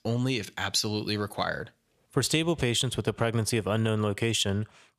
only if absolutely required. For stable patients with a pregnancy of unknown location,